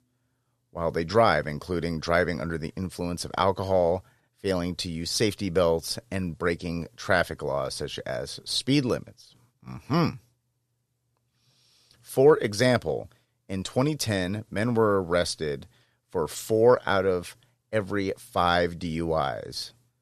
while they drive, including driving under the influence of alcohol, failing to use safety belts, and breaking traffic laws such as speed limits. Mm hmm. For example, in 2010, men were arrested for four out of every five DUIs